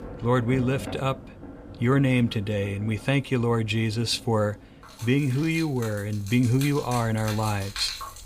Lord, we lift up your name today and we thank you, Lord Jesus, for being who you were and being who you are in our lives.